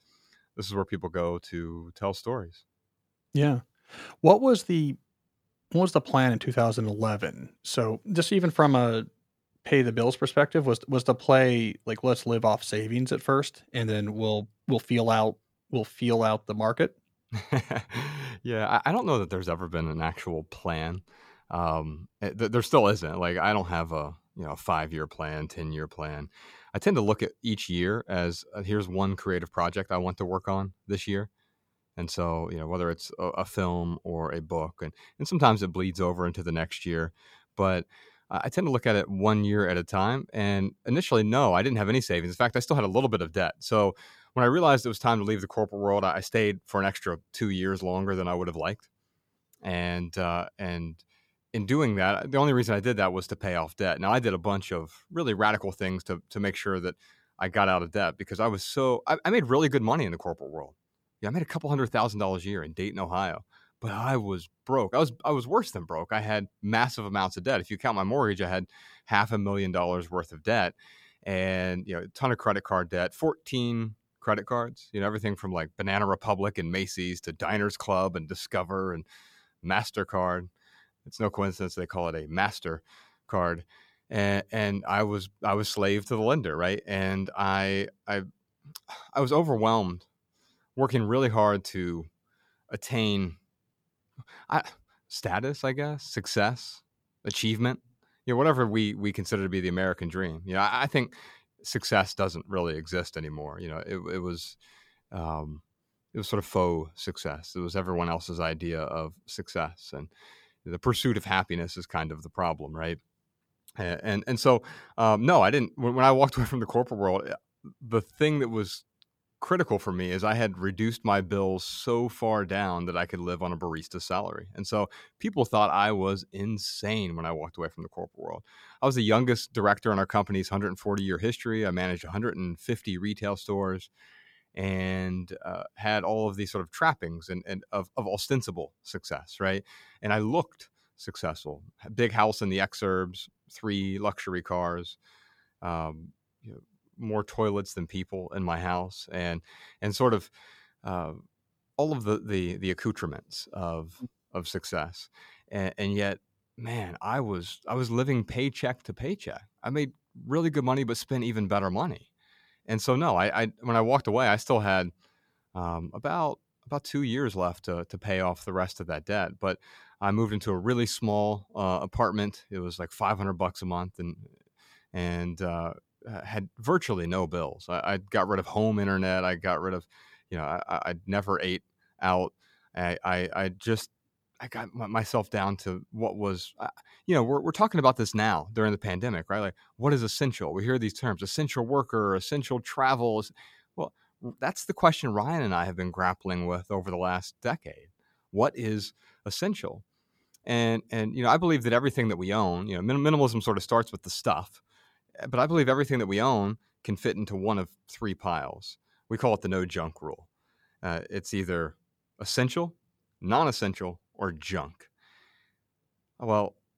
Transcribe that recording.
this is where people go to tell stories. Yeah, what was the what was the plan in 2011? So just even from a pay the bills perspective, was was the play like let's live off savings at first, and then we'll we'll feel out we'll feel out the market? yeah, I, I don't know that there's ever been an actual plan. Um, it, there still isn't. Like I don't have a you know five year plan, ten year plan. I tend to look at each year as here's one creative project I want to work on this year. And so, you know, whether it's a, a film or a book, and, and sometimes it bleeds over into the next year. But I tend to look at it one year at a time. And initially, no, I didn't have any savings. In fact, I still had a little bit of debt. So when I realized it was time to leave the corporate world, I, I stayed for an extra two years longer than I would have liked. And, uh, and in doing that, the only reason I did that was to pay off debt. Now, I did a bunch of really radical things to, to make sure that I got out of debt because I was so, I, I made really good money in the corporate world i made a couple hundred thousand dollars a year in dayton ohio but i was broke i was i was worse than broke i had massive amounts of debt if you count my mortgage i had half a million dollars worth of debt and you know a ton of credit card debt 14 credit cards you know everything from like banana republic and macy's to diners club and discover and mastercard it's no coincidence they call it a master card and, and i was i was slave to the lender right and i i i was overwhelmed Working really hard to attain status, I guess, success, achievement, you know, whatever we we consider to be the American dream. You know, I think success doesn't really exist anymore. You know, it, it was um, it was sort of faux success. It was everyone else's idea of success, and the pursuit of happiness is kind of the problem, right? And and, and so, um, no, I didn't. When I walked away from the corporate world, the thing that was critical for me is i had reduced my bills so far down that i could live on a barista salary and so people thought i was insane when i walked away from the corporate world i was the youngest director in our company's 140 year history i managed 150 retail stores and uh, had all of these sort of trappings and, and of, of ostensible success right and i looked successful a big house in the exurbs three luxury cars um, you know, more toilets than people in my house and and sort of uh, all of the, the the accoutrements of of success and, and yet man i was I was living paycheck to paycheck. I made really good money, but spent even better money and so no i, I when I walked away, I still had um, about about two years left to to pay off the rest of that debt, but I moved into a really small uh apartment it was like five hundred bucks a month and and uh Uh, Had virtually no bills. I I got rid of home internet. I got rid of, you know. I I never ate out. I I I just I got myself down to what was, uh, you know. We're we're talking about this now during the pandemic, right? Like, what is essential? We hear these terms: essential worker, essential travels. Well, that's the question Ryan and I have been grappling with over the last decade. What is essential? And and you know, I believe that everything that we own. You know, minimalism sort of starts with the stuff but i believe everything that we own can fit into one of three piles. we call it the no-junk rule. Uh, it's either essential, non-essential, or junk. well,